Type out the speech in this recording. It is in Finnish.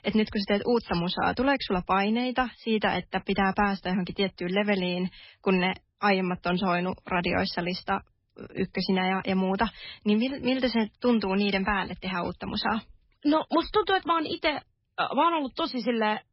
nyt kun sä teet uutta musaa, tuleeko sulla paineita siitä, että pitää päästä johonkin tiettyyn leveliin, kun ne aiemmat on soinut radioissa lista ykkösinä ja, ja muuta. Niin miltä se tuntuu niiden päälle tehdä uutta musaa? No musta tuntuu, että mä oon itse mä oon ollut tosi silleen,